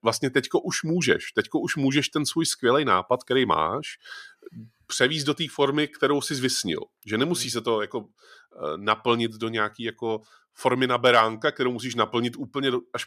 vlastně teďko už můžeš, teďko už můžeš ten svůj skvělý nápad, který máš, převízt do té formy, kterou si zvisnil. Že nemusí se to jako naplnit do nějaké jako formy na beránka, kterou musíš naplnit úplně až